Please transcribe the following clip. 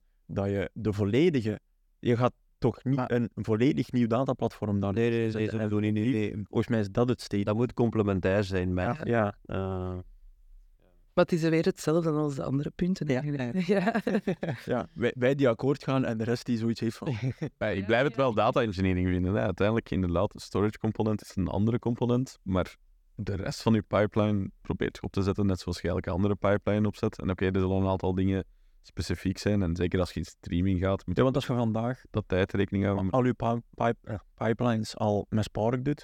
dat je de volledige. Je gaat toch niet maar, een volledig nieuw dataplatform dan. Nee, dat is ook zo'n idee. Nieuw, volgens mij is dat het steeds. Dat moet complementair zijn. Bij. Ja. ja. Uh, maar het is weer hetzelfde als de andere punten. Ja. ja. ja. ja. Wij, wij die akkoord gaan en de rest die zoiets heeft van... Oh. Ja, ik blijf ja, het wel ja. data-engineering vinden. Ja, uiteindelijk, inderdaad, storage-component is een andere component, maar de rest van je pipeline probeert je op te zetten net zoals je elke andere pipeline opzet. En dan heb je dus al een aantal dingen specifiek zijn, en zeker als je in streaming gaat moet Ja, want als je vandaag dat aan al je met... pi- pipelines al met Spark doet,